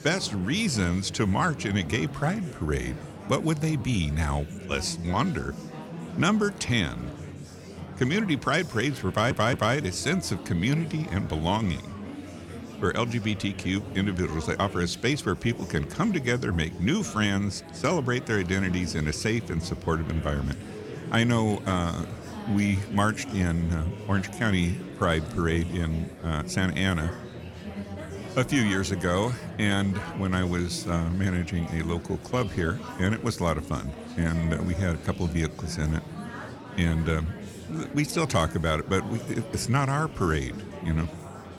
best reasons to march in a gay pride parade what would they be now let's wonder number 10 community pride parades provide a sense of community and belonging for lgbtq individuals they offer a space where people can come together make new friends celebrate their identities in a safe and supportive environment i know uh, we marched in uh, orange county pride parade in uh, santa ana a few years ago and when i was uh, managing a local club here and it was a lot of fun and uh, we had a couple of vehicles in it and um, we still talk about it but we, it's not our parade you know